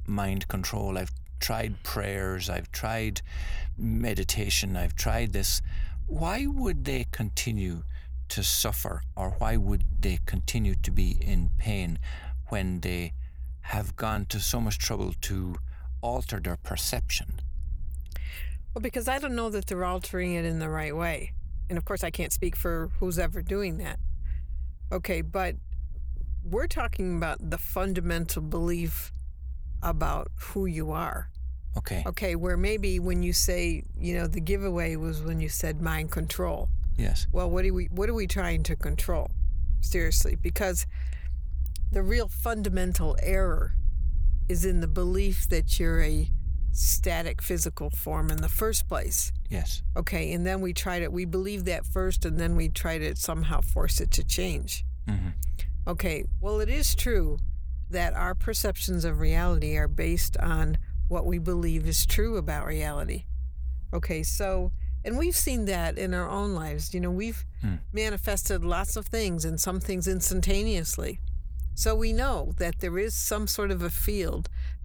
mind control i've tried prayers i've tried meditation i've tried this why would they continue to suffer, or why would they continue to be in pain when they have gone to so much trouble to alter their perception? Well, because I don't know that they're altering it in the right way. And of course, I can't speak for who's ever doing that. Okay, but we're talking about the fundamental belief about who you are. Okay. Okay, where maybe when you say, you know, the giveaway was when you said mind control. Yes. Well, what are we what are we trying to control, seriously? Because the real fundamental error is in the belief that you're a static physical form in the first place. Yes. Okay. And then we tried it. We believe that first, and then we try to somehow force it to change. Mm-hmm. Okay. Well, it is true that our perceptions of reality are based on what we believe is true about reality. Okay. So. And we've seen that in our own lives. You know, we've hmm. manifested lots of things and some things instantaneously. So we know that there is some sort of a field